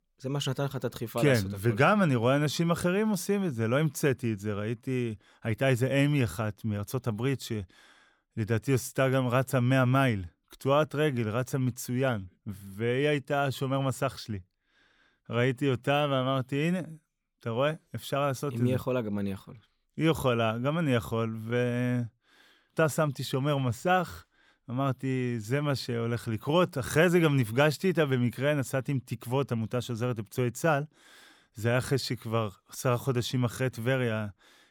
זה מה שנתן לך את הדחיפה לעשות. כן, וגם אני רואה אנשים אחרים עושים את זה, לא המצאתי את זה, ראיתי, הייתה איזה אמי אחת מארצות הברית, שלדעתי עשתה גם, רצה 100 מייל. קטועת רגל, רצה מצוין, והיא הייתה שומר מסך שלי. ראיתי אותה ואמרתי, הנה, אתה רואה, אפשר לעשות את זה. אם היא יכולה, גם אני יכול. היא יכולה, גם אני יכול, ו... ואותה שמתי שומר מסך, אמרתי, זה מה שהולך לקרות. אחרי זה גם נפגשתי איתה במקרה, נסעתי עם תקוות, עמותה שעוזרת לפצועי צה"ל. זה היה אחרי שכבר עשרה חודשים אחרי טבריה,